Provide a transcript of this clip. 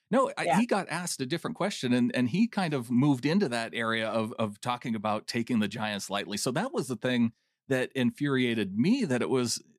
no yeah. I, he got asked a different question and and he kind of moved into that area of of talking about taking the giants lightly so that was the thing that infuriated me. That it was